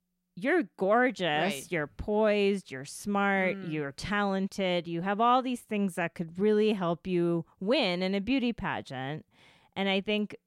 you're gorgeous, right. you're poised, you're smart, mm. you're talented. You have all these things that could really help you win in a beauty pageant." And I think